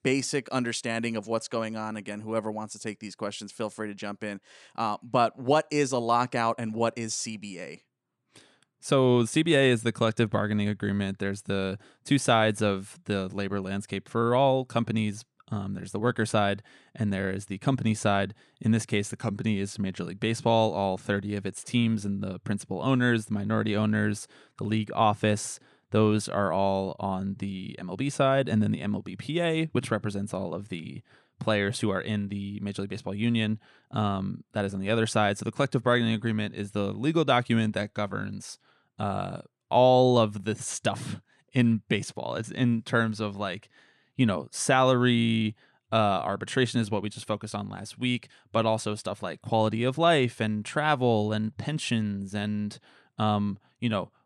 basic understanding of what's going on. Again, whoever wants to take these questions, feel free to jump in. Uh, but what is a lockout, and what is CBA? So, CBA is the collective bargaining agreement. There's the two sides of the labor landscape for all companies um, there's the worker side and there is the company side. In this case, the company is Major League Baseball, all 30 of its teams and the principal owners, the minority owners, the league office, those are all on the MLB side. And then the MLBPA, which represents all of the players who are in the Major League Baseball union, um, that is on the other side. So, the collective bargaining agreement is the legal document that governs uh all of the stuff in baseball it's in terms of like you know salary uh arbitration is what we just focused on last week but also stuff like quality of life and travel and pensions and um you know